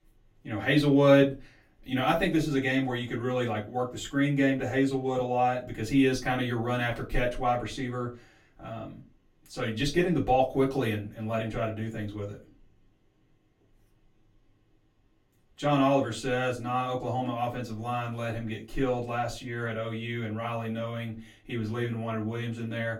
you know hazelwood you know i think this is a game where you could really like work the screen game to hazelwood a lot because he is kind of your run after catch wide receiver um, so, just get him the ball quickly and, and let him try to do things with it. John Oliver says, "Not nah, Oklahoma offensive line let him get killed last year at OU and Riley knowing he was leaving Wander Williams in there.